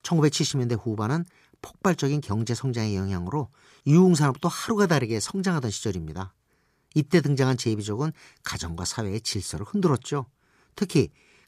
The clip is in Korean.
1970년대 후반은 폭발적인 경제성장의 영향으로 유흥산업도 하루가 다르게 성장하던 시절입니다. 이때 등장한 제비족은 가정과 사회의 질서를 흔들었죠. 특히